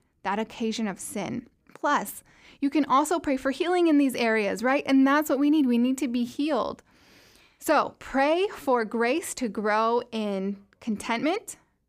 that occasion of sin. Plus, you can also pray for healing in these areas, right? And that's what we need. We need to be healed. So, pray for grace to grow in contentment,